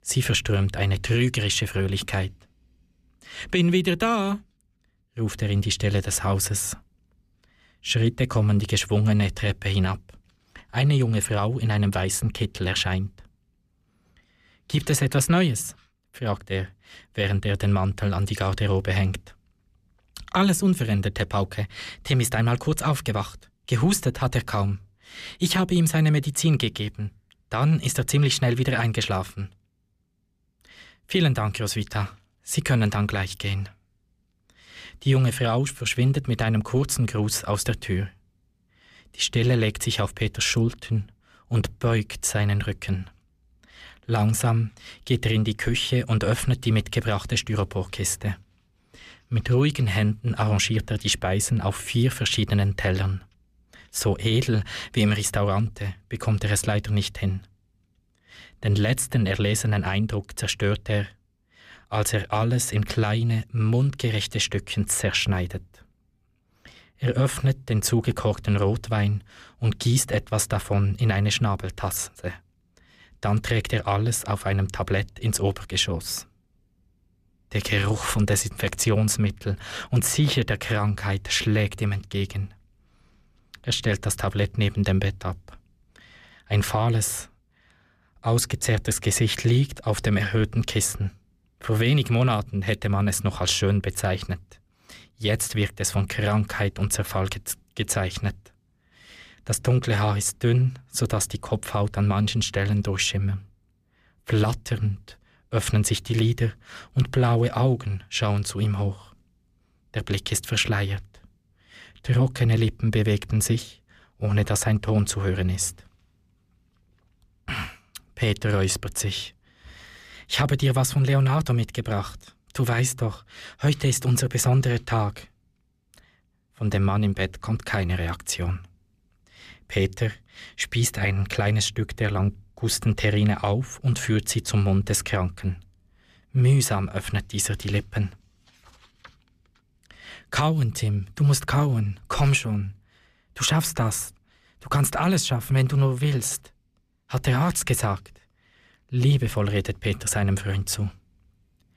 Sie verströmt eine trügerische Fröhlichkeit. Bin wieder da, ruft er in die Stelle des Hauses. Schritte kommen die geschwungene Treppe hinab. Eine junge Frau in einem weißen Kittel erscheint. Gibt es etwas Neues? fragt er, während er den Mantel an die Garderobe hängt. Alles unverändert, Herr Pauke. Tim ist einmal kurz aufgewacht. Gehustet hat er kaum. Ich habe ihm seine Medizin gegeben. Dann ist er ziemlich schnell wieder eingeschlafen. Vielen Dank, Roswitha. Sie können dann gleich gehen. Die junge Frau verschwindet mit einem kurzen Gruß aus der Tür. Die Stille legt sich auf Peters Schultern und beugt seinen Rücken. Langsam geht er in die Küche und öffnet die mitgebrachte Styroporkiste. Mit ruhigen Händen arrangiert er die Speisen auf vier verschiedenen Tellern. So edel wie im Restaurante bekommt er es leider nicht hin. Den letzten erlesenen Eindruck zerstört er, als er alles in kleine, mundgerechte Stücken zerschneidet. Er öffnet den zugekochten Rotwein und gießt etwas davon in eine Schnabeltasse. Dann trägt er alles auf einem Tablett ins Obergeschoss. Der Geruch von Desinfektionsmittel und sicher der Krankheit schlägt ihm entgegen. Er stellt das Tablett neben dem Bett ab. Ein fahles, ausgezerrtes Gesicht liegt auf dem erhöhten Kissen. Vor wenigen Monaten hätte man es noch als schön bezeichnet. Jetzt wirkt es von Krankheit und Zerfall ge- gezeichnet. Das dunkle Haar ist dünn, sodass die Kopfhaut an manchen Stellen durchschimmert. Flatternd öffnen sich die Lider und blaue Augen schauen zu ihm hoch. Der Blick ist verschleiert trockene lippen bewegten sich ohne dass ein ton zu hören ist peter räuspert sich ich habe dir was von leonardo mitgebracht du weißt doch heute ist unser besonderer Tag von dem mann im bett kommt keine reaktion peter spießt ein kleines stück der langgusten terrine auf und führt sie zum mund des kranken mühsam öffnet dieser die lippen Kauen, Tim. Du musst kauen. Komm schon. Du schaffst das. Du kannst alles schaffen, wenn du nur willst. Hat der Arzt gesagt. Liebevoll redet Peter seinem Freund zu.